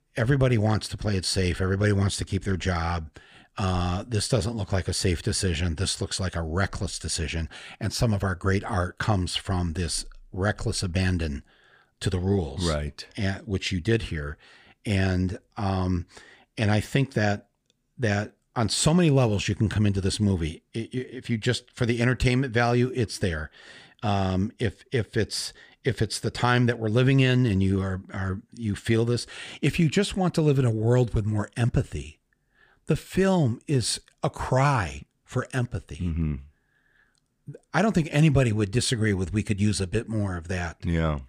everybody wants to play it safe. Everybody wants to keep their job. Uh this doesn't look like a safe decision. This looks like a reckless decision and some of our great art comes from this reckless abandon to the rules right uh, which you did here and um and i think that that on so many levels you can come into this movie if you just for the entertainment value it's there um if if it's if it's the time that we're living in and you are are you feel this if you just want to live in a world with more empathy the film is a cry for empathy mm-hmm. I don't think anybody would disagree with we could use a bit more of that yeah.